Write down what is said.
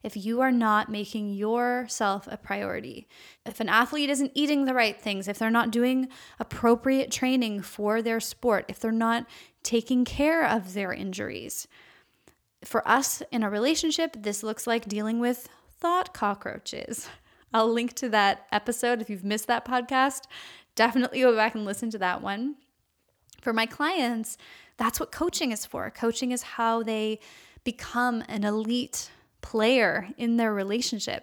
if you are not making yourself a priority. If an athlete isn't eating the right things, if they're not doing appropriate training for their sport, if they're not taking care of their injuries. For us in a relationship, this looks like dealing with thought cockroaches. I'll link to that episode if you've missed that podcast. Definitely go back and listen to that one. For my clients, that's what coaching is for. Coaching is how they become an elite player in their